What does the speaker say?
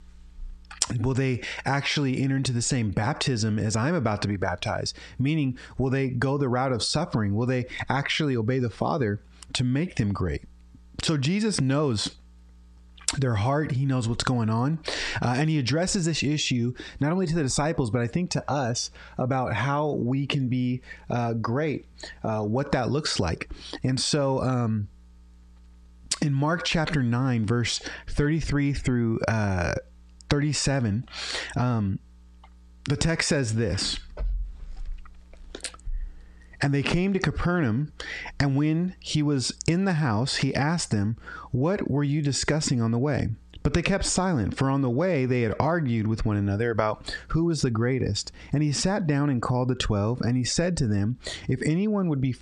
will they actually enter into the same baptism as i'm about to be baptized meaning will they go the route of suffering will they actually obey the father to make them great so jesus knows their heart, he knows what's going on. Uh, and he addresses this issue, not only to the disciples, but I think to us about how we can be uh, great, uh, what that looks like. And so um, in Mark chapter 9, verse 33 through uh, 37, um, the text says this And they came to Capernaum, and when he was in the house, he asked them, what were you discussing on the way? But they kept silent, for on the way they had argued with one another about who was the greatest. And he sat down and called the twelve, and he said to them, If anyone would be